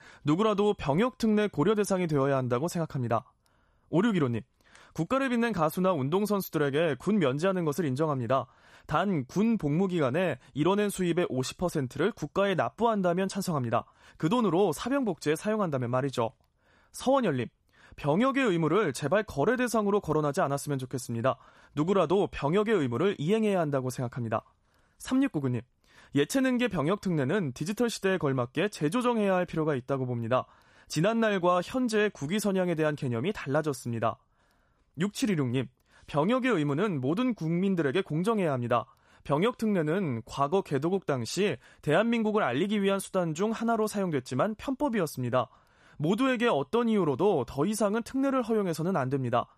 누구라도 병역특례 고려대상이 되어야 한다고 생각합니다. 오6이로님 국가를 빛낸 가수나 운동선수들에게 군 면제하는 것을 인정합니다. 단, 군 복무기간에 이뤄낸 수입의 50%를 국가에 납부한다면 찬성합니다. 그 돈으로 사병복지에 사용한다면 말이죠. 서원열님. 병역의 의무를 제발 거래 대상으로 거론하지 않았으면 좋겠습니다. 누구라도 병역의 의무를 이행해야 한다고 생각합니다. 3699님, 예체능계 병역특례는 디지털 시대에 걸맞게 재조정해야 할 필요가 있다고 봅니다. 지난날과 현재의 국위선양에 대한 개념이 달라졌습니다. 6726님, 병역의 의무는 모든 국민들에게 공정해야 합니다. 병역특례는 과거 개도국 당시 대한민국을 알리기 위한 수단 중 하나로 사용됐지만 편법이었습니다. 모두에게 어떤 이유로도 더 이상은 특례를 허용해서는 안 됩니다.